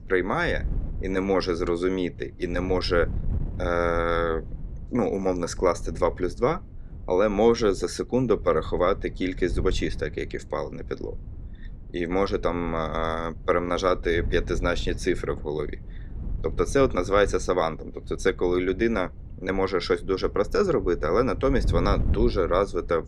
і не може зрозуміти, і не може. Ну, умовно скласти 2 плюс 2, але може за секунду переховати кількість зубочисток, які впали на підлогу. І може там перемножати п'ятизначні цифри в голові. Тобто це от називається савантом. Тобто Це коли людина не може щось дуже просте зробити, але натомість вона дуже развита